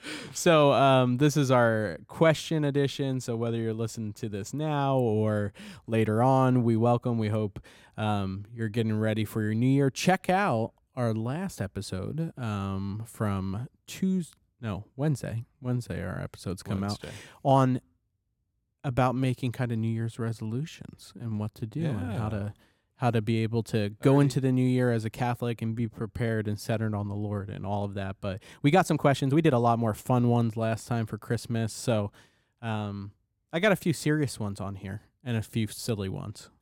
so, um, this is our question edition. So, whether you're listening to this now or later on, we welcome. We hope um, you're getting ready for your new year. Check out our last episode um, from Tuesday. No Wednesday. Wednesday, our episodes come Wednesday. out on about making kind of New Year's resolutions and what to do yeah. and how to how to be able to all go right. into the new year as a Catholic and be prepared and centered on the Lord and all of that. But we got some questions. We did a lot more fun ones last time for Christmas. So um, I got a few serious ones on here and a few silly ones.